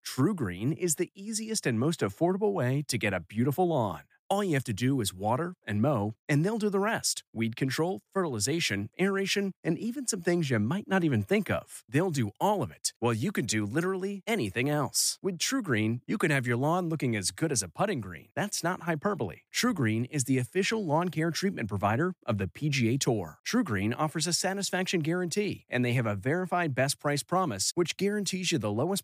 True Green is the easiest and most affordable way to get a beautiful lawn all you have to do is water and mow and they'll do the rest weed control fertilization aeration and even some things you might not even think of they'll do all of it while well, you can do literally anything else with truegreen you can have your lawn looking as good as a putting green that's not hyperbole True Green is the official lawn care treatment provider of the pga tour True Green offers a satisfaction guarantee and they have a verified best price promise which guarantees you the